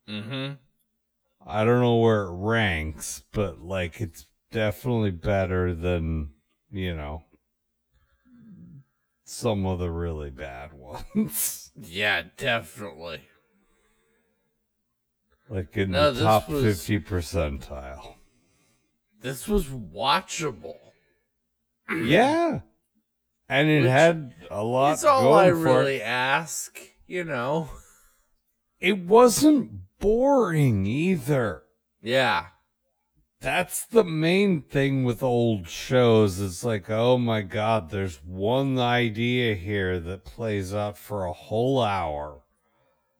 Mhm i don't know where it ranks but like it's definitely better than you know some of the really bad ones yeah definitely like in no, the top was, 50 percentile this was watchable yeah and Which it had a lot that's all i for really it. ask you know it wasn't boring either yeah that's the main thing with old shows it's like oh my god there's one idea here that plays out for a whole hour